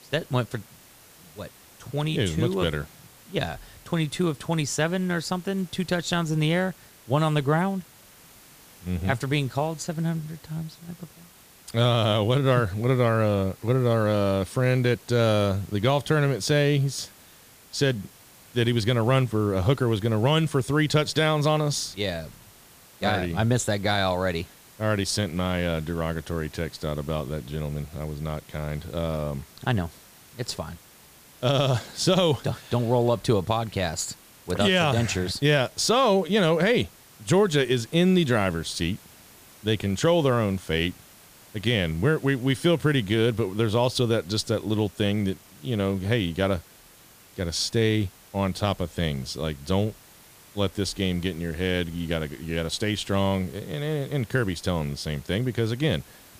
Stet went for what twenty two Yeah, twenty two of yeah, twenty seven or something, two touchdowns in the air, one on the ground mm-hmm. after being called seven hundred times the night before. Uh, what did our, what did our, uh, what did our, uh, friend at, uh, the golf tournament say He said that he was going to run for a hooker was going to run for three touchdowns on us. Yeah. yeah already, I missed that guy already. I already sent my, uh, derogatory text out about that gentleman. I was not kind. Um, I know it's fine. Uh, so D- don't roll up to a podcast without yeah, the dentures. Yeah. So, you know, Hey, Georgia is in the driver's seat. They control their own fate. Again, we're, we we feel pretty good, but there's also that just that little thing that you know. Hey, you gotta gotta stay on top of things. Like, don't let this game get in your head. You gotta you gotta stay strong. And, and Kirby's telling the same thing because again,